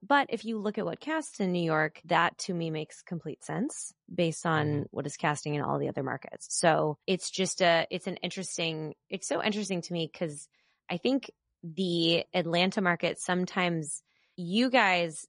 but if you look at what casts in New York, that to me makes complete sense based on mm. what is casting in all the other markets. So it's just a, it's an interesting, it's so interesting to me because I think the Atlanta market sometimes, you guys,